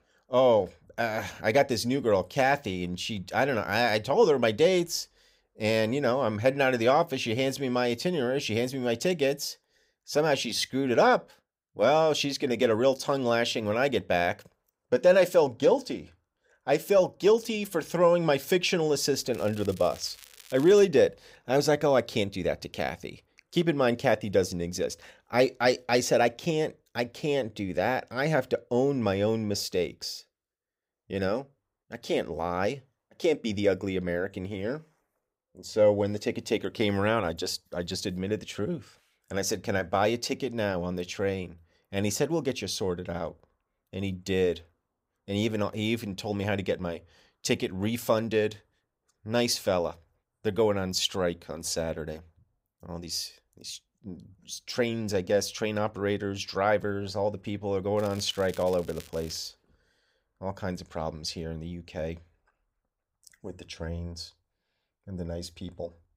Oh, uh, I got this new girl Kathy, and she I don't know I, I told her my dates, and you know I'm heading out of the office. She hands me my itinerary. She hands me my tickets somehow she screwed it up well she's going to get a real tongue lashing when i get back but then i felt guilty i felt guilty for throwing my fictional assistant under the bus i really did i was like oh i can't do that to kathy keep in mind kathy doesn't exist i, I, I said i can't i can't do that i have to own my own mistakes you know i can't lie i can't be the ugly american here and so when the ticket taker came around i just i just admitted the truth and I said, "Can I buy a ticket now on the train?" And he said, "We'll get you sorted out," and he did. And he even he even told me how to get my ticket refunded. Nice fella. They're going on strike on Saturday. All these these trains, I guess, train operators, drivers, all the people are going on strike all over the place. All kinds of problems here in the UK with the trains and the nice people.